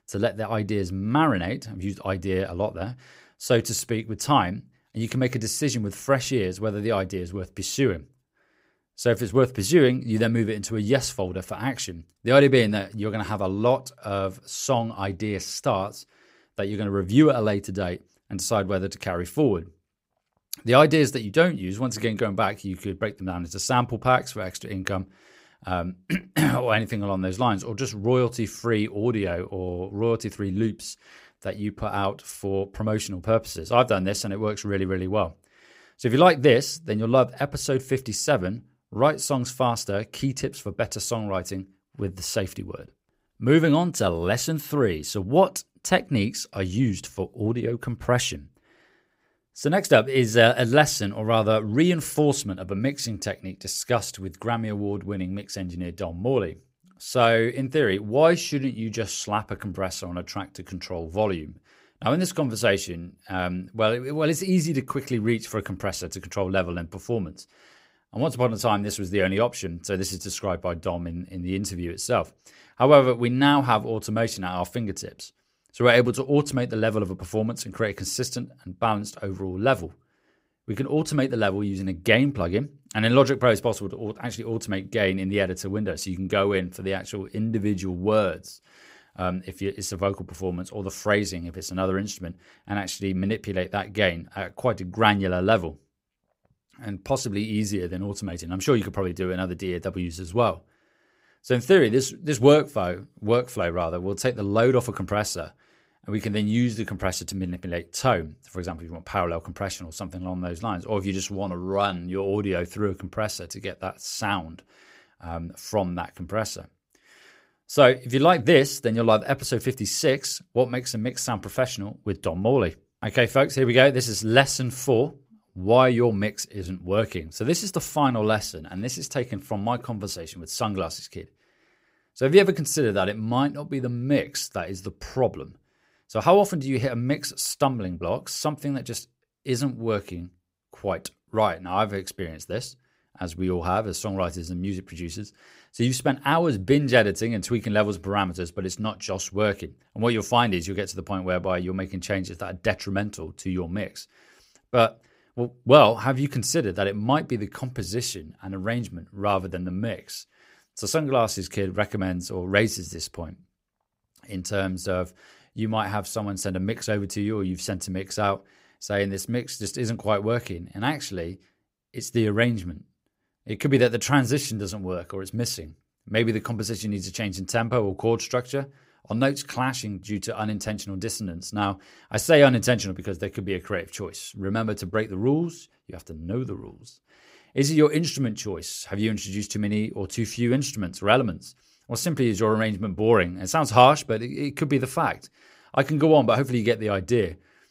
to let the ideas marinate. I've used idea a lot there. So, to speak, with time, and you can make a decision with fresh ears whether the idea is worth pursuing. So, if it's worth pursuing, you then move it into a yes folder for action. The idea being that you're gonna have a lot of song idea starts that you're gonna review at a later date and decide whether to carry forward. The ideas that you don't use, once again, going back, you could break them down into sample packs for extra income um, or anything along those lines, or just royalty free audio or royalty free loops. That you put out for promotional purposes. I've done this and it works really, really well. So if you like this, then you'll love episode 57 Write Songs Faster Key Tips for Better Songwriting with the Safety Word. Moving on to lesson three. So, what techniques are used for audio compression? So, next up is a lesson, or rather, reinforcement of a mixing technique discussed with Grammy Award winning mix engineer Don Morley. So, in theory, why shouldn't you just slap a compressor on a track to control volume? Now, in this conversation, um, well, it, well, it's easy to quickly reach for a compressor to control level and performance. And once upon a time, this was the only option. So, this is described by Dom in, in the interview itself. However, we now have automation at our fingertips. So, we're able to automate the level of a performance and create a consistent and balanced overall level. We can automate the level using a game plugin. And in Logic Pro, it's possible to actually automate gain in the editor window. So you can go in for the actual individual words um, if it's a vocal performance or the phrasing if it's another instrument and actually manipulate that gain at quite a granular level. And possibly easier than automating. I'm sure you could probably do it in other DAWs as well. So in theory, this this workflow, workflow rather, will take the load off a compressor. And we can then use the compressor to manipulate tone. For example, if you want parallel compression or something along those lines, or if you just want to run your audio through a compressor to get that sound um, from that compressor. So if you like this, then you'll like episode 56, What Makes a Mix Sound Professional with Don Morley. Okay, folks, here we go. This is lesson four, why your mix isn't working. So this is the final lesson, and this is taken from my conversation with Sunglasses Kid. So have you ever considered that it might not be the mix that is the problem? so how often do you hit a mix stumbling block, something that just isn't working quite right? now, i've experienced this, as we all have as songwriters and music producers. so you've spent hours binge editing and tweaking levels, of parameters, but it's not just working. and what you'll find is you'll get to the point whereby you're making changes that are detrimental to your mix. but, well, have you considered that it might be the composition and arrangement rather than the mix? so sunglasses kid recommends or raises this point in terms of. You might have someone send a mix over to you, or you've sent a mix out saying this mix just isn't quite working. And actually, it's the arrangement. It could be that the transition doesn't work or it's missing. Maybe the composition needs a change in tempo or chord structure, or notes clashing due to unintentional dissonance. Now, I say unintentional because there could be a creative choice. Remember to break the rules, you have to know the rules. Is it your instrument choice? Have you introduced too many or too few instruments or elements? Or simply is your arrangement boring? It sounds harsh, but it, it could be the fact. I can go on, but hopefully you get the idea.